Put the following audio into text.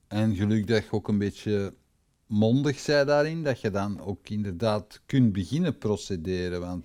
En gelukkig dat je ook een beetje mondig zei daarin, dat je dan ook inderdaad kunt beginnen procederen,